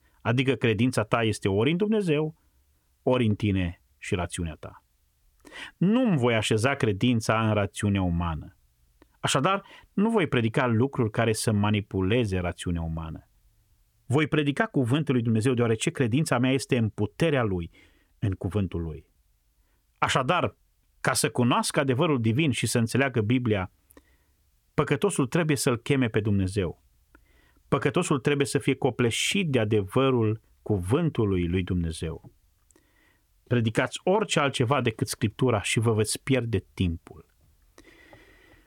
Adică credința ta este ori în Dumnezeu, ori în tine și rațiunea ta. Nu îmi voi așeza credința în rațiunea umană. Așadar, nu voi predica lucruri care să manipuleze rațiunea umană. Voi predica cuvântul lui Dumnezeu deoarece credința mea este în puterea lui, în cuvântul lui. Așadar, ca să cunoască adevărul divin și să înțeleagă Biblia, păcătosul trebuie să-l cheme pe Dumnezeu. Păcătosul trebuie să fie copleșit de adevărul Cuvântului lui Dumnezeu. Predicați orice altceva decât scriptura și vă veți pierde timpul.